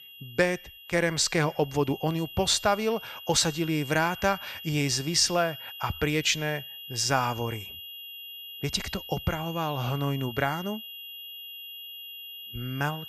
bet keremského obvodu on ju postavil, osadili jej vráta jej zvislé a priečné závory viete kto opravoval hnojnú bránu?